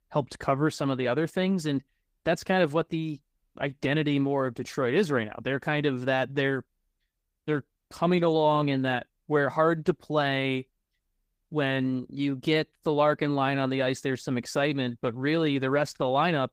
helped cover some of the other things and that's kind of what the identity more of Detroit is right now they're kind of that they're they're coming along in that we're hard to play when you get the Larkin line on the ice there's some excitement but really the rest of the lineup